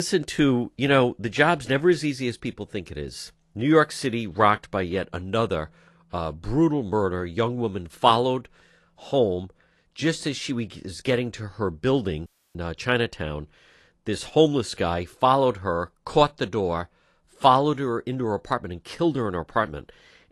to you know the job's never as easy as people think it is. New York City rocked by yet another uh, brutal murder. Young woman followed home just as she was getting to her building uh, chinatown this homeless guy followed her caught the door followed her into her apartment and killed her in her apartment